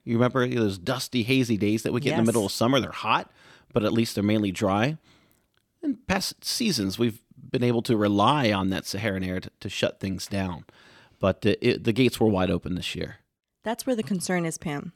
You remember those dusty, hazy days that we get yes. in the middle of summer? They're hot, but at least they're mainly dry. In past seasons, we've been able to rely on that Saharan air to, to shut things down. But uh, it, the gates were wide open this year. That's where the concern is, Pam.